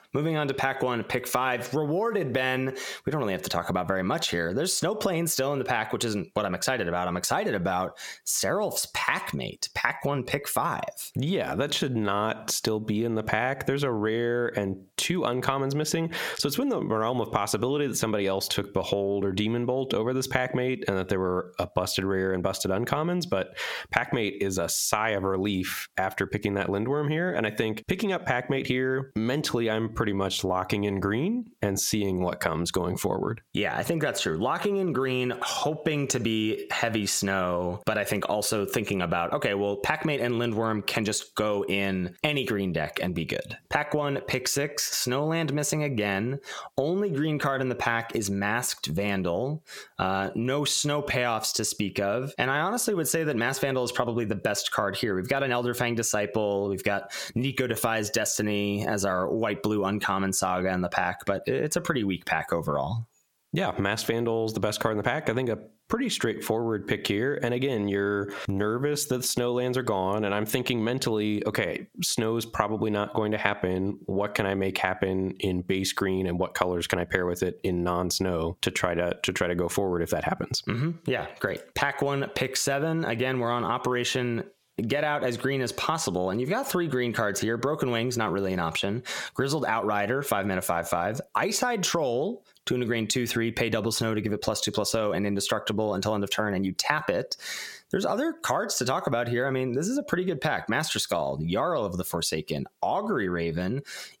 Moving on to pack 1 pick 5. Rewarded Ben, we don't really have to talk about very much here. There's snow plane still in the pack which isn't what I'm excited about. I'm excited about pack packmate. Pack 1 pick 5. Yeah, that should not still be in the pack. There's a rare and two uncommons missing so it's been the realm of possibility that somebody else took behold or demon bolt over this packmate and that there were a busted rare and busted uncommons but packmate is a sigh of relief after picking that lindworm here and i think picking up packmate here mentally i'm pretty much locking in green and seeing what comes going forward yeah i think that's true locking in green hoping to be heavy snow but i think also thinking about okay well packmate and lindworm can just go in any green deck and be good Pack one, pick six, snowland missing again. Only green card in the pack is Masked Vandal. Uh, no snow payoffs to speak of. And I honestly would say that Masked Vandal is probably the best card here. We've got an Elder Fang Disciple. We've got Nico Defies Destiny as our white, blue, uncommon saga in the pack, but it's a pretty weak pack overall. Yeah, Masked Vandal is the best card in the pack. I think a Pretty straightforward pick here. And again, you're nervous that the snow lands are gone. And I'm thinking mentally, OK, snow is probably not going to happen. What can I make happen in base green and what colors can I pair with it in non snow to try to to try to go forward if that happens? Mm-hmm. Yeah, great. Pack one, pick seven. Again, we're on Operation Get Out as green as possible. And you've got three green cards here. Broken Wings, not really an option. Grizzled Outrider, five mana, five, five. hide Troll tuna grain 2-3 pay double snow to give it plus 2-0 plus and indestructible until end of turn and you tap it there's other cards to talk about here i mean this is a pretty good pack master scald jarl of the forsaken augury raven